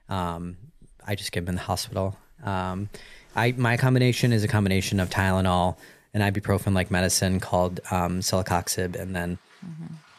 um, I just give them in the hospital. Um, I My combination is a combination of Tylenol and ibuprofen like medicine called Celecoxib um, and then mm-hmm.